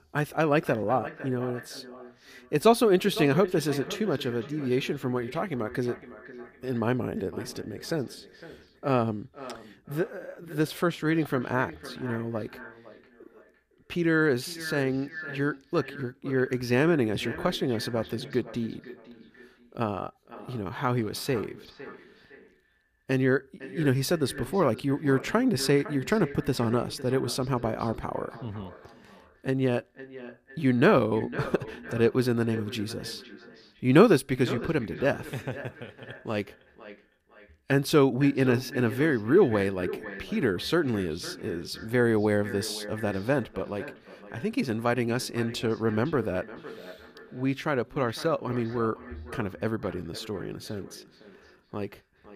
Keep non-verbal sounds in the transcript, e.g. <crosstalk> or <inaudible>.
I i like that a lot you know and it's it's also interesting i hope this isn't too much of a deviation from what you're talking about because it in my mind, at least, it makes sense. Um, the, uh, this first reading from Acts, you know, like Peter is saying, "You're look, you're you're examining us, you're questioning us about this good deed, uh, you know, how he was saved." And you're, you know, he said this before. Like you're, you're trying to say, you're trying to put this on us that it was somehow by our power, mm-hmm. and yet you know <laughs> that it was in the name of Jesus. You know this because you put him to death, <laughs> like. And so we, in a in a very real way, like Peter certainly is is very aware of this of that event. But like, I think he's inviting us in to remember that we try to put ourselves. I mean, we're kind of everybody in the story, in a sense. Like,